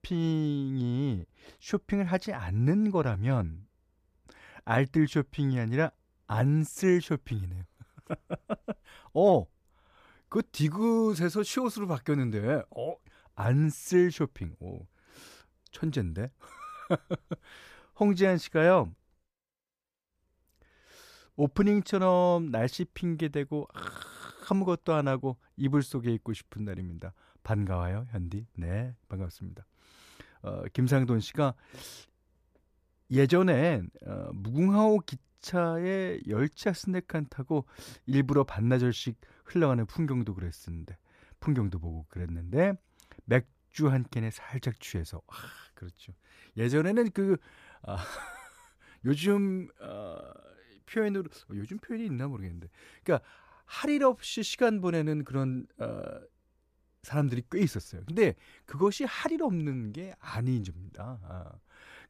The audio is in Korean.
쇼핑을 하지 않는 거라면 알뜰 쇼핑이 아니라 안쓸 쇼핑이네요. 어그 디귿에서 시옷으로 바뀌었는데 어안쓸 쇼핑 오 천재인데 홍지연 씨가요. 오프닝처럼 날씨 핑계대고 아무것도 안하고 이불 속에 있고 싶은 날입니다. 반가워요. 현디 네 반갑습니다. 어, 김상돈 씨가 예전엔 무궁화호 기차에 열차 스낵한 타고 일부러 반나절씩 흘러가는 풍경도 그랬었는데 풍경도 보고 그랬는데 맥주 한 캔에 살짝 취해서 아, 그렇죠. 예전에는 그 아, 요즘 아, 표현으로 요즘 표현이 있나 모르겠는데, 그니까 할일 없이 시간 보내는 그런 어, 사람들이 꽤 있었어요. 근데 그것이 할일 없는